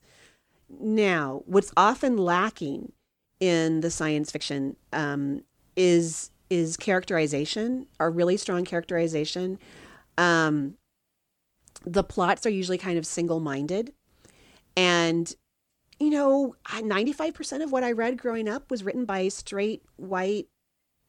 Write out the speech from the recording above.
Now, what's often lacking in the science fiction um, is is characterization, a really strong characterization. Um, the plots are usually kind of single-minded, and you know, ninety-five percent of what I read growing up was written by straight white